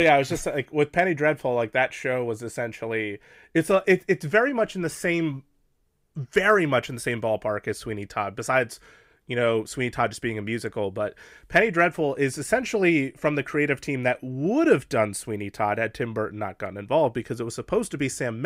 yeah I was just like with Penny Dreadful like that show was essentially it's a it, it's very much in the same very much in the same ballpark as Sweeney Todd besides you know, Sweeney Todd just being a musical, but Penny Dreadful is essentially from the creative team that would have done Sweeney Todd had Tim Burton not gotten involved because it was supposed to be Sam